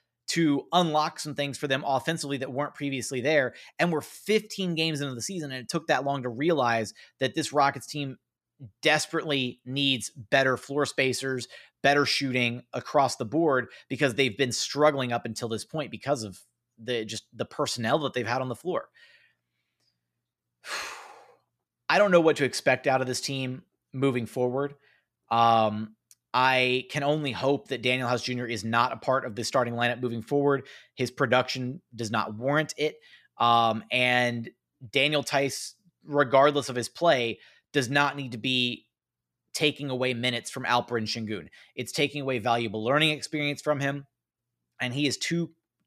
to unlock some things for them offensively that weren't previously there and we're 15 games into the season and it took that long to realize that this Rockets team desperately needs better floor spacers, better shooting across the board because they've been struggling up until this point because of the just the personnel that they've had on the floor. I don't know what to expect out of this team moving forward. Um I can only hope that Daniel House Jr. is not a part of the starting lineup moving forward. His production does not warrant it, um, and Daniel Tice, regardless of his play, does not need to be taking away minutes from Alper and Shingun. It's taking away valuable learning experience from him, and he is too